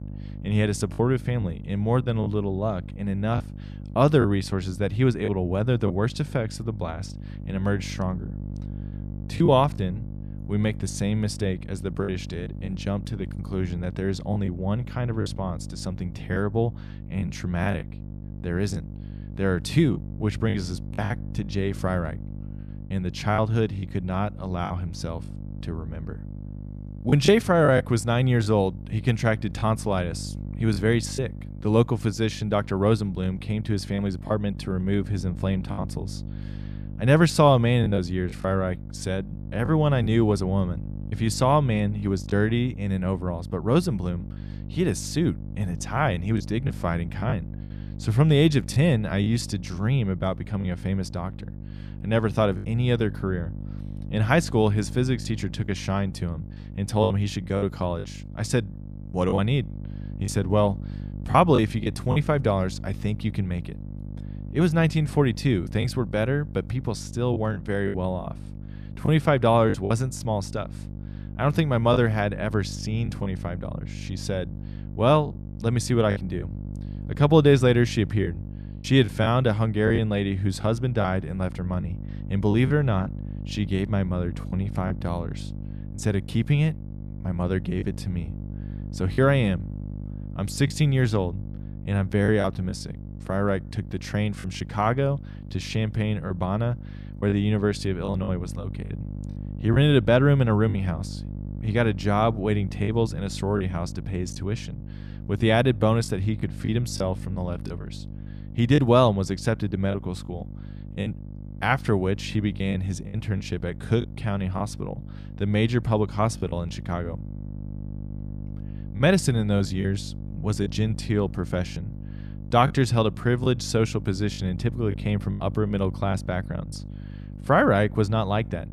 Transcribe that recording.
and he had a supportive family and more than a little luck and enough other resources that he was able to weather the worst effects of the blast and emerge stronger. Too often, we make the same mistake as the British did and jump to the conclusion that there is only one kind of response to something terrible and traumatic. There isn't. There are two, which brings us back to Jay Freireich and the childhood he could not allow himself to remember. When Jay Freireich was nine years old, he contracted tonsillitis. He was very sick. The local physician, Dr. Rosenblum, came to his family's apartment to remove his inflamed tonsils. I never saw a man in those years, Freireich said. Everyone I knew was a woman. If you saw a man, he was dirty and in overalls. But Rosenblum, he had a suit and a tie, and he was dignified and kind. So from the age of 10, I used to dream about becoming a famous doctor. I never thought of any other career. In high school, his physics teacher took a shine to him and told him he should go to college. I said, What do I need? He said, Well, probably if you get $25, I think you can make it. It was 1942. Things were better, but people still weren't very well off. $25 wasn't small stuff. I don't think my mother had ever seen $25. She said, Well, let me see what I can do. A couple of days later, she appeared. She had found a Hungarian lady whose husband died and left her money. And believe it or not, she gave my mother $25. Instead of keeping it, my mother gave it to me. So here I am i'm 16 years old and i'm very optimistic. freireich took the train from chicago to champaign urbana, where the university of illinois was located. he rented a bedroom in a rooming house. he got a job waiting tables in a sorority house to pay his tuition, with the added bonus that he could feed himself from the leftovers. he did well and was accepted to medical school, and after which he began his internship at cook county hospital, the major public hospital in chicago. medicine in those years, was a genteel profession. Doctors held a privileged social position and typically came from upper middle class backgrounds. Freireich was not like that.